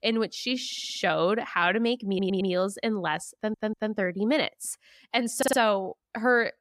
in which she showed how to make meals in less than 30 minutes. And so her